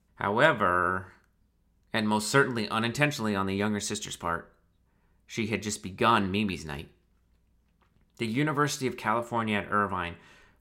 However, and most certainly unintentionally on the younger sister's part, she had just begun Mimi's night. The University of California at Irvine